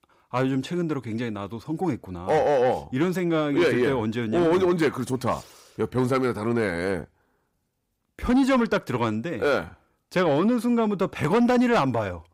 아, 요즘 최근 들어 굉장히 나도 성공했구나. 어, 어, 어. 이런 생각이 예, 들때 예. 언제였냐면. 어, 언제 언제? 그 좋다. 요병상미 다르네. 편의점을 딱 들어갔는데 예. 제가 어느 순간부터 100원 단위를 안 봐요.